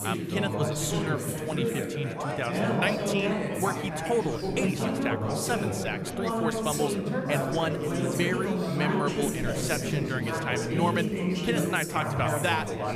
Um, Kenneth was a Sooner from 2015 to 2019, where he totaled 86 tackles, seven sacks, three forced fumbles, and one very memorable interception during his time in Norman. Kenneth and I talked about that,